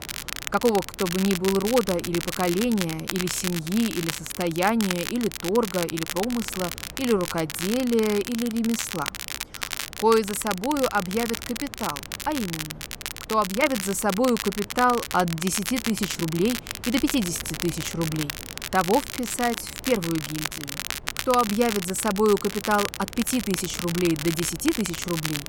какого кто бы ни был рода или поколения, или семьи, или состояния, или торга, или промысла, или рукоделия, или ремесла, Кое за собою объявит капитал, а именно, кто объявит за собою капитал от 10 тысяч рублей и до 50 тысяч рублей, того вписать в первую гильдию. Кто объявит за собою капитал от 5 тысяч рублей до 10 тысяч рублей,